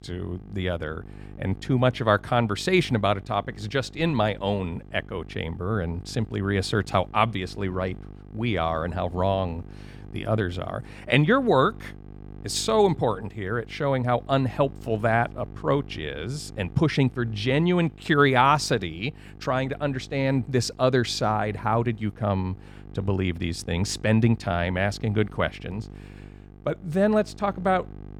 to the other. and too much of our conversation about a topic is just in my own echo chamber and simply reasserts how obviously right we are and how wrong the others are. and your work is so important here, it's showing how unhelpful that approach is and pushing for genuine curiosity, trying to understand this other side. how did you come, to believe these things, spending time asking good questions. But then let's talk about